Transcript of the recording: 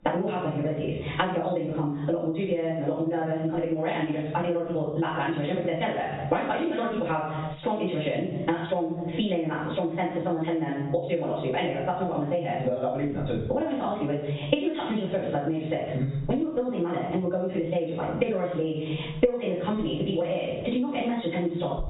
that we all have psychic abilities. As you get older, you become a lot more dubious and a lot more nervous and you kind of ignore it. And then you just, I think a lot of people lack that intuition because they're scared of it, right? But I do think a lot of people have strong intuition and that strong feeling and that strong sense of someone telling them, what to do and what not to do, but anyway, that's that's not what I want to say here. No, but I, I believe in that too. But what I wanted to ask you is, if you were tapped into your spiritual side from the age of six, mm-hmm. when you were building Mallet and you were going through this stage of like vigorously building this company to be what it is, did you not get any messages telling you to stop?